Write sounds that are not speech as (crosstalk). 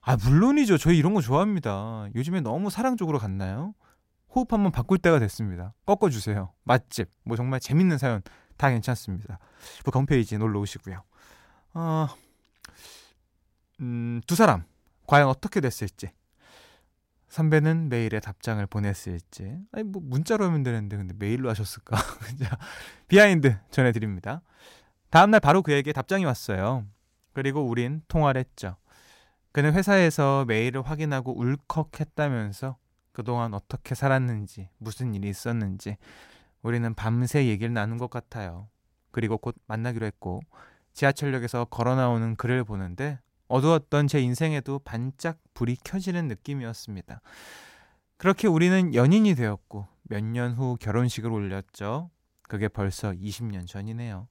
아, 물론이죠. 저희 이런 거 좋아합니다. 요즘에 너무 사랑 쪽으로 갔나요? 호흡 한번 바꿀 때가 됐습니다. 꺾어 주세요. 맛집, 뭐 정말 재밌는 사연 다 괜찮습니다. 부커홈 페이지에 놀러 오시고요. 아. 음, 두 사람. 과연 어떻게 됐을지? 선배는 메일에 답장을 보냈을지 아니 뭐 문자로 하면 되는데 근데 메일로 하셨을까? (laughs) 비하인드 전해드립니다. 다음날 바로 그에게 답장이 왔어요. 그리고 우린 통화를 했죠. 그는 회사에서 메일을 확인하고 울컥했다면서 그 동안 어떻게 살았는지 무슨 일이 있었는지 우리는 밤새 얘기를 나눈 것 같아요. 그리고 곧 만나기로 했고 지하철역에서 걸어 나오는 그를 보는데. 어두웠던 제 인생에도 반짝 불이 켜지는 느낌이었습니다. 그렇게 우리는 연인이 되었고 몇년후 결혼식을 올렸죠. 그게 벌써 20년 전이네요.